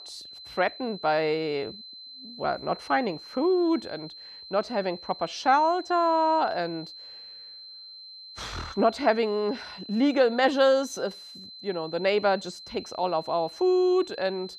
threatened by well, not finding food and not having proper shelter and not having legal measures. If you know the neighbor just takes all of our food and